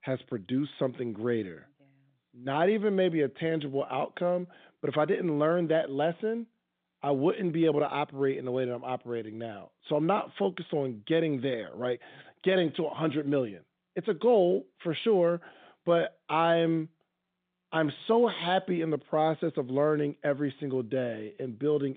has produced something greater. Yeah. Not even maybe a tangible outcome, but if I didn't learn that lesson, I wouldn't be able to operate in the way that I'm operating now. So I'm not focused on getting there, right? Getting to 100 million. It's a goal for sure, but I'm. I'm so happy in the process of learning every single day and building